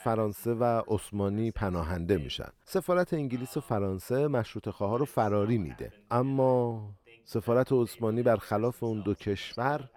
فرانسه و عثمانی پناهنده میشن. سفارت انگلیس و فرانسه مشروط خواها رو فراری میده. اما سفارت عثمانی برخلاف اون دو کشور